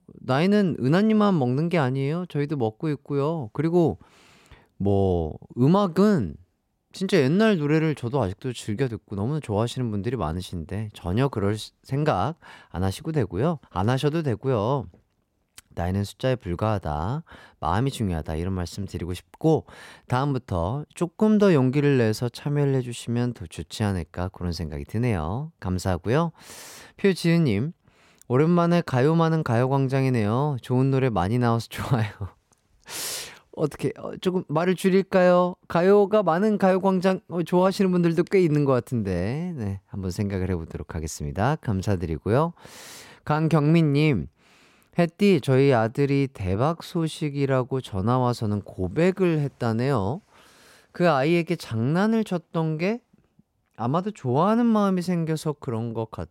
나이는 은하님만 먹는 게 아니에요. 저희도 먹고 있고요. 그리고, 뭐, 음악은, 진짜 옛날 노래를 저도 아직도 즐겨 듣고 너무 좋아하시는 분들이 많으신데 전혀 그럴 생각 안 하시고 되고요. 안 하셔도 되고요. 나이는 숫자에 불과하다. 마음이 중요하다. 이런 말씀 드리고 싶고 다음부터 조금 더 용기를 내서 참여를 해 주시면 더 좋지 않을까 그런 생각이 드네요. 감사하고요. 표지은 님. 오랜만에 가요 많은 가요 광장이네요. 좋은 노래 많이 나와서 좋아요. 어떻게, 조금 말을 줄일까요? 가요가 많은 가요 광장 좋아하시는 분들도 꽤 있는 것 같은데. 네. 한번 생각을 해보도록 하겠습니다. 감사드리고요. 강경민님, 혜띠, 저희 아들이 대박 소식이라고 전화와서는 고백을 했다네요. 그 아이에게 장난을 쳤던 게 아마도 좋아하는 마음이 생겨서 그런 것